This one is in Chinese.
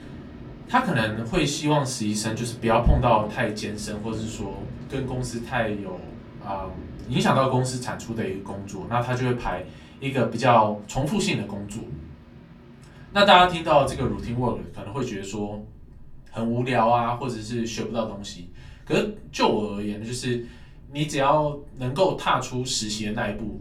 他可能会希望实习生就是不要碰到太艰深，或者是说跟公司太有。嗯，影响到公司产出的一个工作，那他就会排一个比较重复性的工作。那大家听到这个 routine work，可能会觉得说很无聊啊，或者是学不到东西。可是就我而言呢，就是你只要能够踏出实习的那一步